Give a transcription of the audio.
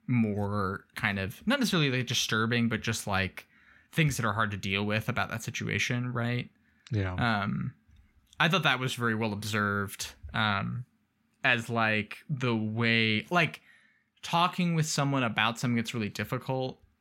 more kind of not necessarily like disturbing, but just like things that are hard to deal with about that situation, right? Yeah. Um i thought that was very well observed um, as like the way like talking with someone about something that's really difficult